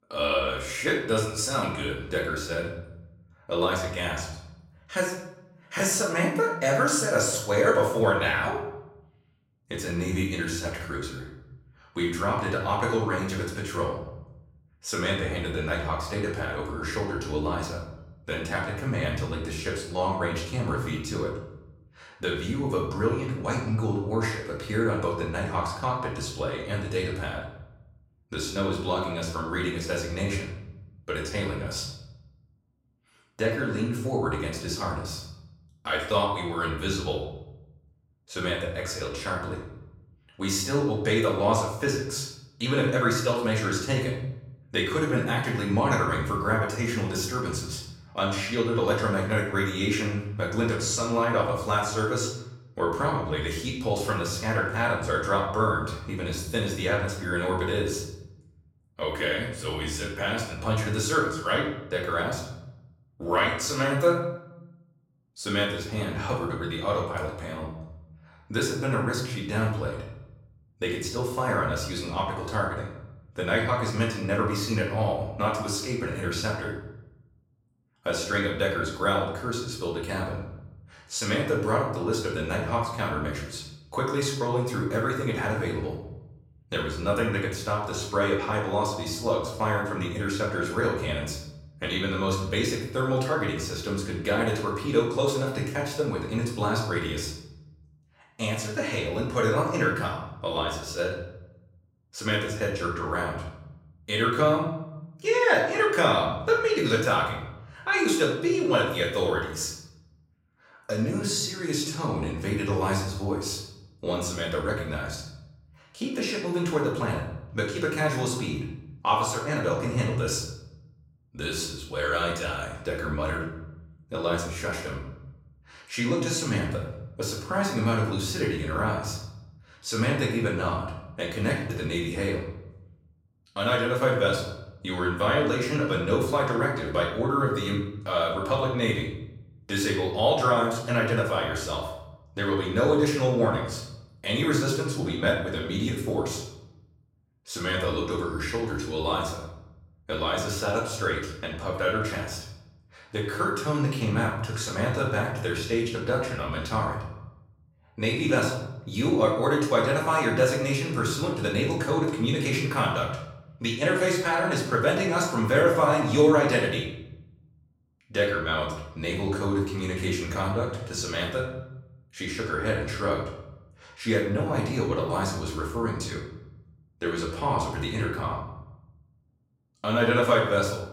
shit doesn't sound good, Decker said. Eliza gasped. Has. Has Samantha ever said a swear before now? It's a Navy intercept cruiser. We've dropped into optical range of its patrol. Samantha handed the Nighthawk's datapad over her shoulder to Eliza, then tapped a command to link the ship's long range camera feed to it. The view of a brilliant white and gold warship appeared on both the Nighthawk's cockpit display and the datapad. The snow is blocking us from reading its designation, but it's hailing us. Decker leaned forward against his harness. I thought we were invisible. Samantha exhaled sharply. We still obey the laws of physics, even if every stealth measure is taken. They could have been actively monitoring for gravitational disturbances, unshielded electromagnetic radiation, a glint of sunlight off a flat surface, or probably the heat pulse from the scattered atoms are drop burned, even as thin as the atmosphere in orbit is. Okay, so we zip past and punch it to the surface, right? Decker asked. Right, Samantha? Samantha's hand hovered over the autopilot panel. This had been a risk she'd downplayed. They could still fire on us using optical targeting. The Nighthawk is meant to never be seen at all, not to escape an interceptor. A string of Decker's growled curses filled the cabin. Samantha brought up the list of the Nighthawk's countermeasures, quickly scrolling through everything it had available. There was nothing that could stop the spray of high velocity slugs fired from the interceptor's rail cannons, and even the most basic thermal targeting systems could guide a torpedo close enough to catch them within its blast radius. "answer the hail and put it on intercom," eliza said. samantha's head jerked around. "intercom?" "yeah, intercom. let me do the talking. i used to be one of the authorities." a new, serious tone invaded eliza's voice, one samantha recognized. "keep the ship moving toward the planet, but keep a casual speed. officer annabel can handle this." "this is where i die," decker muttered. eliza shushed him. she looked at samantha. A surprising amount of lucidity in her eyes. Samantha gave a nod and connected to the Navy hail. Unidentified vessel, you are in violation of a no fly directive by order of the uh, Republic Navy. Disable all drives and identify yourself. There will be no additional warnings. Any resistance will be met with immediate force. Samantha looked over her shoulder to Eliza. Eliza sat up straight and puffed out her chest. The curt tone that came out took Samantha back to their staged abduction on Mentarid. Navy vessel, you are ordered to identify your designation pursuant to the Naval Code of Communication Conduct. The interface pattern is preventing us from verifying your identity. Decker mouthed Naval Code of Communication Conduct to Samantha. She shook her head and shrugged. She had no idea what Eliza was referring to. There was a pause over the intercom. Unidentified vessel.